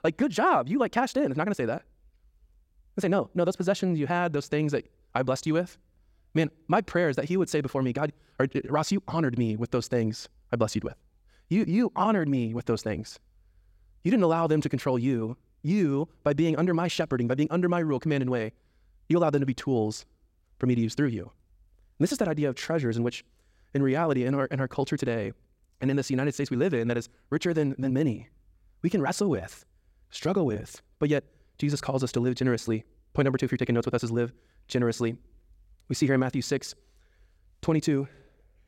Like good job, you like cashed in. It's not gonna say that. I say no, no. Those possessions you had, those things that I blessed you with, man. My prayer is that He would say before me, God, or, Ross, you honored me with those things I blessed you with. You you honored me with those things. You didn't allow them to control you, you by being under my shepherding, by being under my rule, command and way you allow them to be tools for me to use through you and this is that idea of treasures in which in reality in our, in our culture today and in this united states we live in that is richer than, than many we can wrestle with struggle with but yet jesus calls us to live generously point number two if you're taking notes with us is live generously we see here in matthew 6 22